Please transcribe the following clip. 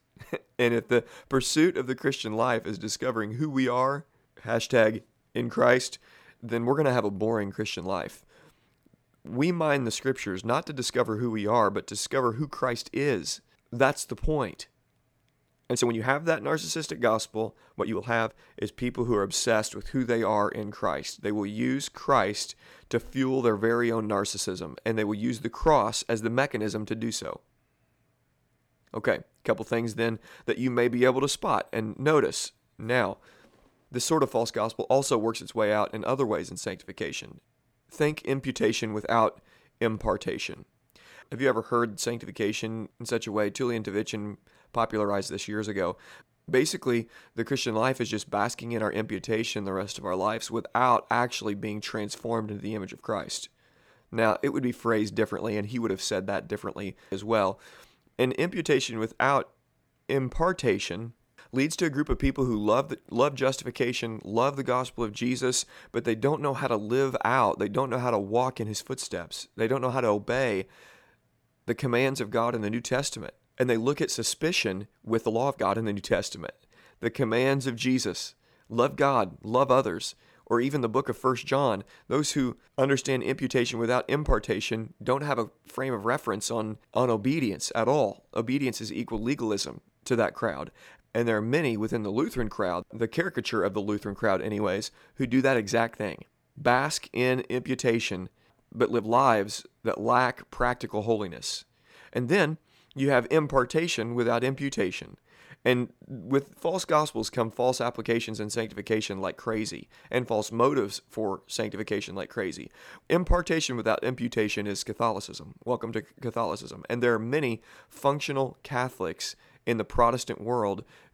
and if the pursuit of the christian life is discovering who we are hashtag in christ then we're going to have a boring christian life we mind the scriptures not to discover who we are but to discover who christ is that's the point and so when you have that narcissistic gospel what you will have is people who are obsessed with who they are in christ they will use christ to fuel their very own narcissism and they will use the cross as the mechanism to do so okay a couple things then that you may be able to spot and notice now this sort of false gospel also works its way out in other ways in sanctification think imputation without impartation have you ever heard sanctification in such a way tullian and popularized this years ago. Basically, the Christian life is just basking in our imputation the rest of our lives without actually being transformed into the image of Christ. Now, it would be phrased differently and he would have said that differently as well. An imputation without impartation leads to a group of people who love the, love justification, love the gospel of Jesus, but they don't know how to live out, they don't know how to walk in his footsteps. They don't know how to obey the commands of God in the New Testament and they look at suspicion with the law of god in the new testament the commands of jesus love god love others or even the book of first john. those who understand imputation without impartation don't have a frame of reference on, on obedience at all obedience is equal legalism to that crowd and there are many within the lutheran crowd the caricature of the lutheran crowd anyways who do that exact thing bask in imputation but live lives that lack practical holiness and then. You have impartation without imputation. And with false gospels come false applications in sanctification like crazy, and false motives for sanctification like crazy. Impartation without imputation is Catholicism. Welcome to Catholicism. And there are many functional Catholics in the Protestant world